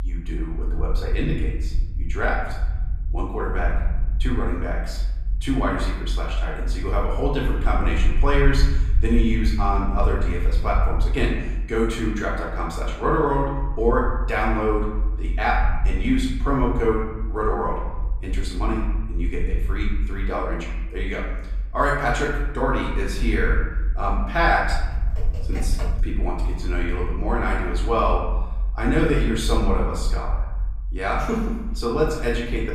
you do what the website indicates you draft one quarterback two running backs two wide receivers slash tight ends so you'll have a whole different combination of players than you use on other dfs platforms again go to draft.com slash rotoworld or download the app and use promo code rotoworld enter some money and you get a free $3 entry there you go all right patrick Doherty is here um, Pat, since the people want to get to know you a little bit more, and I do as well, I know that you're somewhat of a scholar. Yeah, so let's educate the